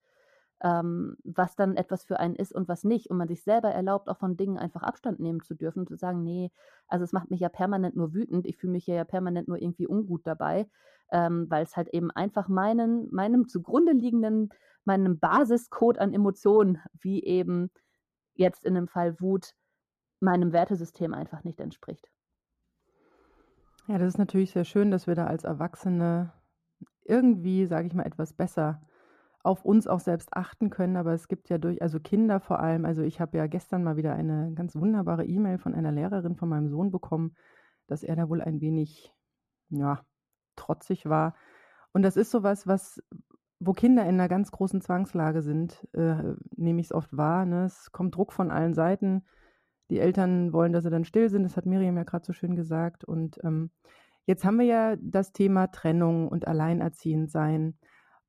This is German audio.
Was dann etwas für einen ist und was nicht, und man sich selber erlaubt, auch von Dingen einfach Abstand nehmen zu dürfen zu sagen, nee, also es macht mich ja permanent nur wütend. Ich fühle mich ja permanent nur irgendwie ungut dabei, weil es halt eben einfach meinen meinem zugrunde liegenden meinem Basiscode an Emotionen wie eben jetzt in dem Fall Wut meinem Wertesystem einfach nicht entspricht. Ja, das ist natürlich sehr schön, dass wir da als Erwachsene irgendwie, sage ich mal, etwas besser auf uns auch selbst achten können, aber es gibt ja durch also Kinder vor allem also ich habe ja gestern mal wieder eine ganz wunderbare E-Mail von einer Lehrerin von meinem Sohn bekommen, dass er da wohl ein wenig ja trotzig war und das ist sowas was wo Kinder in einer ganz großen Zwangslage sind äh, nehme ich es oft wahr ne? es kommt Druck von allen Seiten die Eltern wollen dass sie dann still sind das hat Miriam ja gerade so schön gesagt und ähm, jetzt haben wir ja das Thema Trennung und Alleinerziehendsein